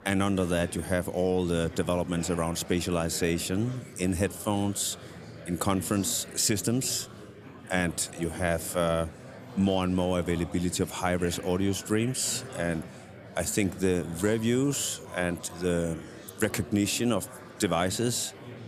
And under that, you have all the developments around spatialization in headphones, in conference systems. And you have uh, more and more availability of high-res audio streams. And I think the reviews and the recognition of devices